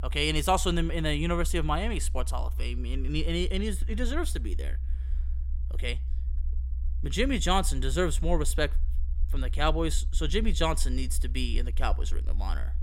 okay and he's also in the, in the university of miami sports hall of fame and, and, he, and, he, and he's, he deserves to be there Okay, but Jimmy Johnson deserves more respect from the Cowboys so Jimmy Johnson needs to be in the Cowboys ring of honor.